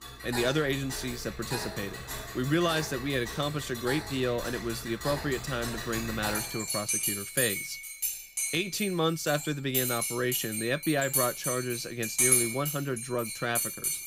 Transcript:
and the other agencies that participated. We realized that we had accomplished a great deal and it was the appropriate time to bring the matters to a prosecutor phase. Eighteen months after they began the operation, the FBI brought charges against nearly 100 drug traffickers.